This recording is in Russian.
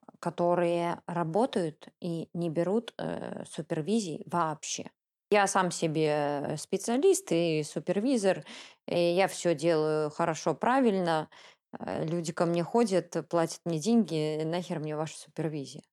которые работают и не берут э, супервизии вообще. Я сам себе специалист и супервизор. И я все делаю хорошо, правильно. Люди ко мне ходят, платят мне деньги. Нахер мне ваша супервизия.